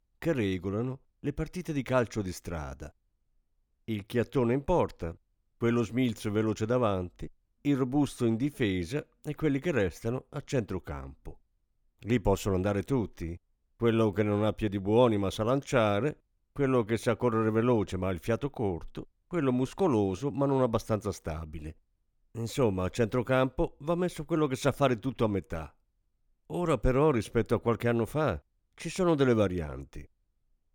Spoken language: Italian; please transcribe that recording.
che regolano le partite di calcio di strada. Il chiattone in porta, quello smilzo veloce davanti, il robusto in difesa e quelli che restano a centrocampo. Lì possono andare tutti, quello che non ha piedi buoni ma sa lanciare, quello che sa correre veloce ma ha il fiato corto, quello muscoloso ma non abbastanza stabile. Insomma, a centrocampo va messo quello che sa fare tutto a metà. Ora però rispetto a qualche anno fa ci sono delle varianti.